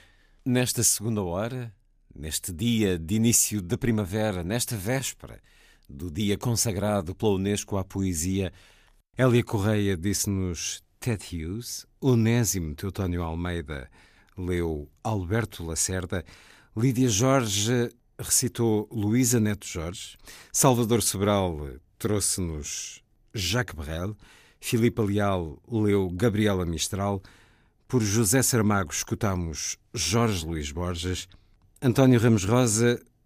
Nesta segunda hora. Neste dia de início da primavera, nesta véspera do dia consagrado pela Unesco à poesia, Hélia Correia disse-nos Ted Hughes, Onésimo Teutónio Almeida leu Alberto Lacerda, Lídia Jorge recitou Luísa Neto Jorge, Salvador Sobral trouxe-nos Jacques Brel Filipe Alial leu Gabriela Mistral, por José Sarmago escutamos Jorge Luís Borges, António Ramos Rosa